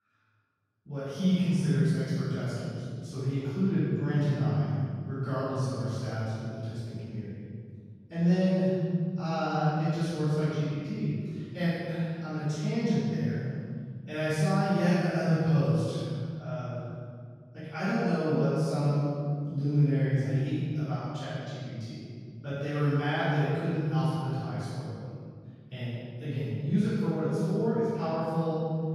what he considers expert testers so he included Brent and I regardless of our status within the testing community and then uh, it just works like GPT and I'm going a tangent there and I saw yet another post of like I don't know what some luminaries hate about chat GPT but they were mad that it couldn't alphabetize for them and again use it for what it's for it's powerful